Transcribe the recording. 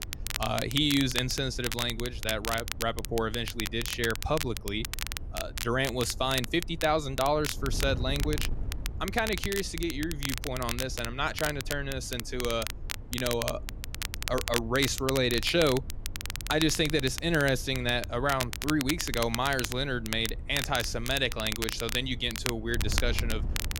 Uh, he used insensitive language that Rappaport eventually did share publicly. Uh, Durant was fined fifty thousand dollars for said language. I'm kind of curious to get your viewpoint on this, and I'm not trying to turn this into a, you know, a, a, a race-related show. I just think that it's interesting that around three weeks ago, Myers Leonard made anti-Semitic language. So then you get into a weird discussion of